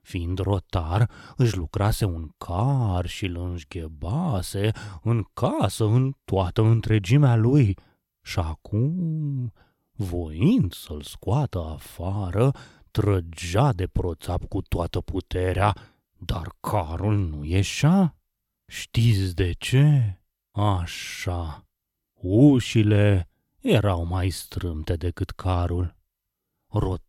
fiind rotar, își lucrase un car și l-înșchebase în casă în toată întregimea lui. Și acum, voind să-l scoată afară, trăgea de proțap cu toată puterea, dar carul nu ieșea. Știți de ce? Așa. Ușile erau mai strâmte decât carul.